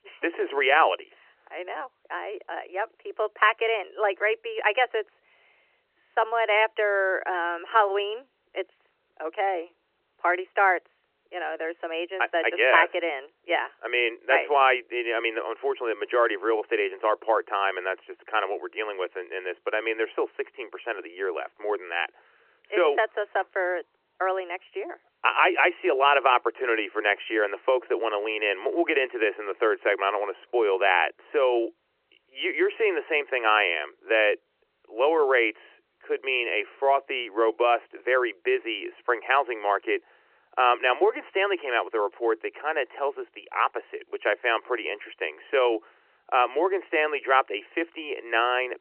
This is reality. I know. I uh, yep. People pack it in. Like right. B, I guess it's somewhat after um, Halloween. It's okay. Party starts. You know, there's some agents that I, I just guess. pack it in. Yeah. I mean, that's right. why, I mean, unfortunately, the majority of real estate agents are part-time, and that's just kind of what we're dealing with in, in this. But, I mean, there's still 16% of the year left, more than that. It so, sets us up for early next year. I, I see a lot of opportunity for next year, and the folks that want to lean in, we'll get into this in the third segment. I don't want to spoil that. So, you're seeing the same thing I am, that lower rates could mean a frothy, robust, very busy spring housing market. Um, now, Morgan Stanley came out with a report that kind of tells us the opposite, which I found pretty interesting. So, uh, Morgan Stanley dropped a